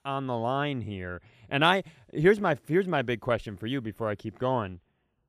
on the line here. And I here's my here's my big question for you before I keep going.